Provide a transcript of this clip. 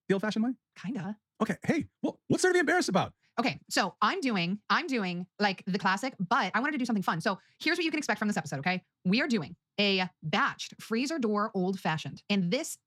the old-fashioned way? Kinda okay hey well what's there to be embarrassed about okay so i'm doing i'm doing like the classic but i wanted to do something fun so here's what you can expect from this episode okay we are doing a batched freezer door old fashioned and this